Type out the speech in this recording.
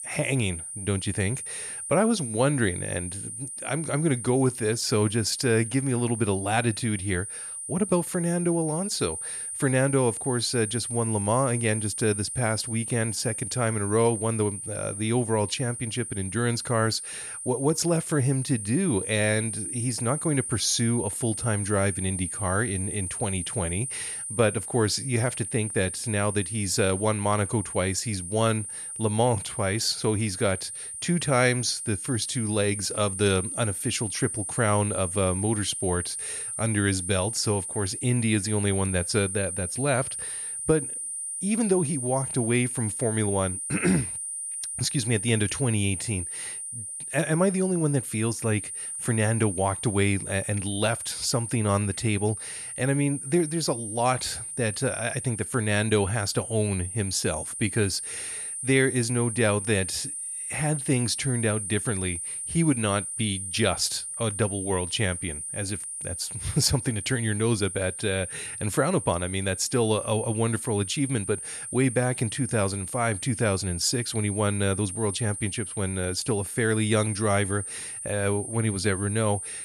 hanging, don't you think? But I was wondering, and I'm, I'm going to go with this. So just uh, give me a little bit of latitude here. What about Fernando Alonso? Fernando, of course, uh, just won Le Mans again just uh, this past weekend, second time in a row, won the uh, the overall championship in endurance cars. What, what's left for him to do? And he's not going to pursue a full time drive in IndyCar in, in 2020. But of course, you have to think that now that he's uh, won Monaco twice, he's won Le Mans twice. So he's got two times the first two legs of the unofficial triple crown of uh, motorsports under his belt. So Of course, India is the only one that's uh, that that's left. But even though he walked away from Formula One, excuse me, at the end of 2018, am I the only one that feels like Fernando walked away and left something on the table? And I mean, there's a lot that uh, I think that Fernando has to own himself because there is no doubt that. Had things turned out differently, he would not be just a double world champion, as if that's something to turn your nose up at uh, and frown upon. I mean, that's still a, a wonderful achievement. But way back in 2005, 2006, when he won uh, those world championships when uh, still a fairly young driver uh, when he was at Renault,